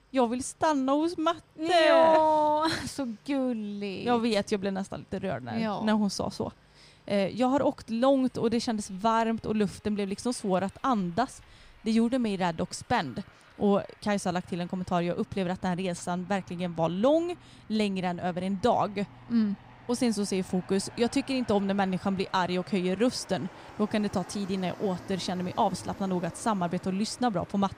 Jag vill stanna hos Matt. Ja, så gullig. Jag vet, jag blev nästan lite rörd när, ja. när hon sa så. Jag har åkt långt och det kändes varmt och luften blev liksom svår att andas. Det gjorde mig rädd och spänd. Och har lagt till en kommentar. Jag upplever att den här resan verkligen var lång, längre än över en dag. Mm. Och sen så säger fokus, jag tycker inte om när människan blir arg och höjer rösten. Då kan det ta tid innan jag åter känner mig avslappnad nog att samarbeta och lyssna bra på